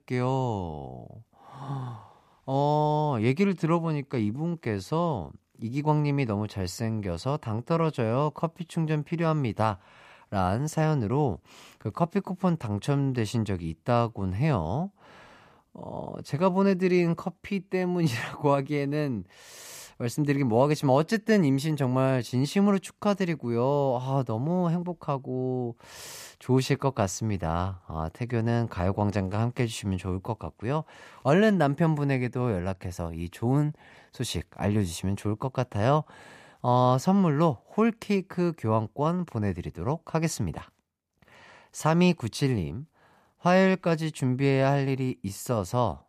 어, 얘기를 들어보니까 이분께서 이기광님이 너무 잘생겨서 당 떨어져요. 커피 충전 필요합니다. 라는 사연으로 그 커피 쿠폰 당첨되신 적이 있다곤 해요. 어, 제가 보내드린 커피 때문이라고 하기에는 말씀드리긴 뭐하겠지만 어쨌든 임신 정말 진심으로 축하드리고요. 아, 너무 행복하고 좋으실 것 같습니다. 아, 태교는 가요광장과 함께 해주시면 좋을 것 같고요. 얼른 남편분에게도 연락해서 이 좋은 소식 알려주시면 좋을 것 같아요. 어, 선물로 홀케이크 교환권 보내드리도록 하겠습니다. 3297님 화요일까지 준비해야 할 일이 있어서